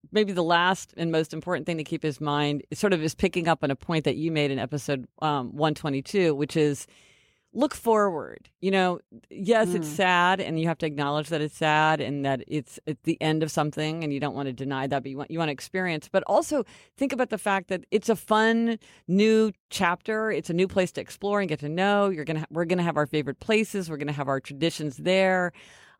maybe the last and most important thing to keep his mind sort of is picking up on a point that you made in episode, um, 122, which is look forward. You know, yes, Mm. it's sad and you have to acknowledge that it's sad and that it's at the end of something and you don't want to deny that, but you want, you want to experience, but also think about the fact that it's a fun new chapter. It's a new place to explore and get to know. You're going to, we're going to have our favorite places. We're going to have our traditions there.